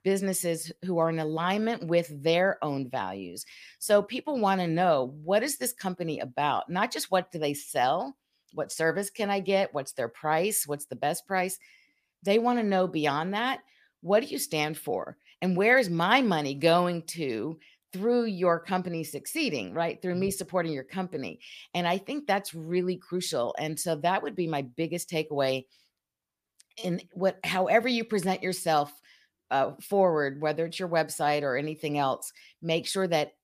businesses who are in alignment with their own values so people want to know what is this company about not just what do they sell what service can i get what's their price what's the best price they want to know beyond that what do you stand for and where is my money going to through your company succeeding, right? Through me supporting your company, and I think that's really crucial. And so that would be my biggest takeaway. In what, however, you present yourself uh, forward, whether it's your website or anything else, make sure that